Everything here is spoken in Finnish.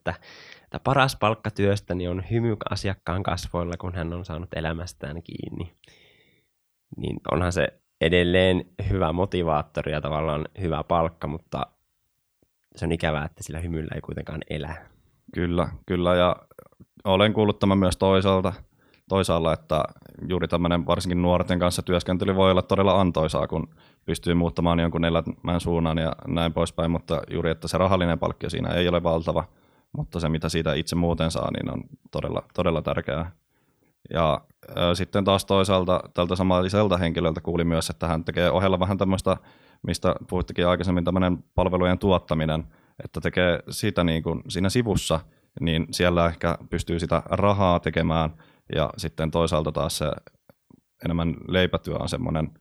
että paras palkkatyöstäni on hymy asiakkaan kasvoilla, kun hän on saanut elämästään kiinni. Niin onhan se edelleen hyvä motivaattori ja tavallaan hyvä palkka, mutta se on ikävää, että sillä hymyllä ei kuitenkaan elä. Kyllä, kyllä ja olen kuullut tämän myös toisaalta, toisaalta että juuri tämmöinen varsinkin nuorten kanssa työskentely voi olla todella antoisaa, kun pystyy muuttamaan jonkun elämän suunnan ja näin poispäin, mutta juuri, että se rahallinen palkki siinä ei ole valtava, mutta se mitä siitä itse muuten saa, niin on todella, todella tärkeää. Ja ää, sitten taas toisaalta tältä samalliselta henkilöltä kuuli myös, että hän tekee ohella vähän tämmöistä, mistä puhuttekin aikaisemmin, tämmöinen palvelujen tuottaminen, että tekee sitä niin kuin siinä sivussa, niin siellä ehkä pystyy sitä rahaa tekemään ja sitten toisaalta taas se enemmän leipätyö on semmoinen,